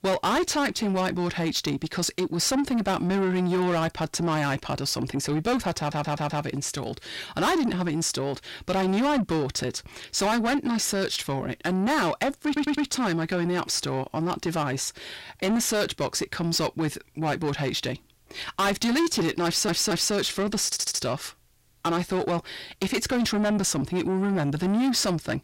Well, I typed in Whiteboard HD because it was something about mirroring your iPad to my iPad or something. So we both had to have it installed. And I didn't have it installed, but I knew I'd bought it. So I went and I searched for it. And now every time I go in the App Store on that device, in the search box, it comes up with Whiteboard HD. I've deleted it and I've searched for other stuff. And I thought, well, if it's going to remember something, it will remember the new something.